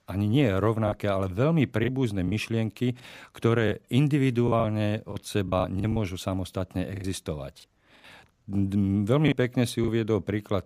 ani nie rovnaké, ale veľmi príbuzné myšlienky, ktoré individuálne od seba nemôžu samostatne existovať. Veľmi pekne si uviedol príklad